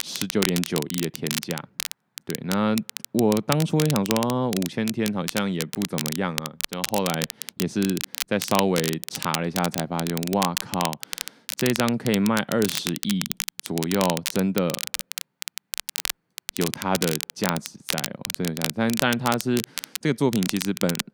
十九点九亿的天价。对，那我当初也想说、啊、五千天好像也不怎么样啊，然后后来也是再稍微查了一下，才发现哇靠，这张可以卖二十亿左右，真的有它的价值在哦，真的有价值。但但是它是这个作品，其实本